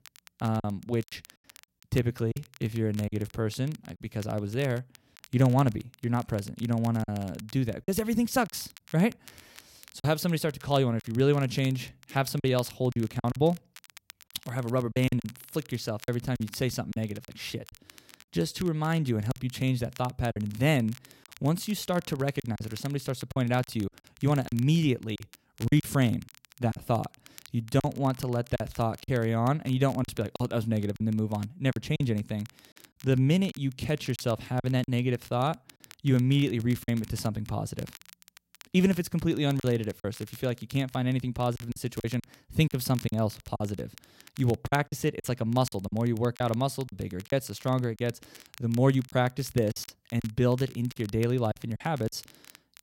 um, which typically, if you're a negative person, like because I was there, you don't want to be. You're not present. You don't want to do that because everything sucks, right? So have somebody start to call you on it. If you really want to change, have somebody else hold you accountable or have a rubber band and flick yourself every time you say something negative like shit just to remind you and help you change that thought pattern. And then, once you start to recognize it or somebody starts to point it out to you, you want to immediately reframe that thought. You don't want to let that thought carry on and you don't want to just be like, oh, that was negative and then move on, never change anything. The minute you catch yourself having that negative thought, you immediately reframe it to something positive. Even if it's completely unrelated at first, if you feel like you can't find anything positive in the situation, think of something else positive. You will practice it. It's like a muscle. The more you work out a muscle, the bigger it gets, the stronger it gets. The more you practice this and build it into your daily life and your habits,